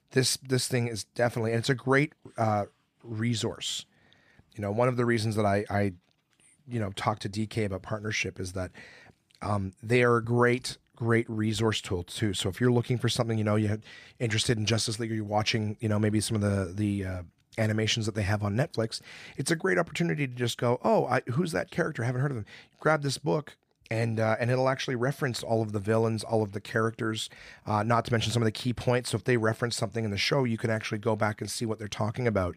this, this thing is definitely, and it's a great, uh, resource. You know, one of the reasons that I I you know, talk to DK about partnership is that um, they're a great great resource tool too. So if you're looking for something, you know, you're interested in Justice League or you're watching, you know, maybe some of the the uh, animations that they have on Netflix, it's a great opportunity to just go, "Oh, I, who's that character? I haven't heard of them." Grab this book. And, uh, and it'll actually reference all of the villains, all of the characters, uh, not to mention some of the key points. So if they reference something in the show, you can actually go back and see what they're talking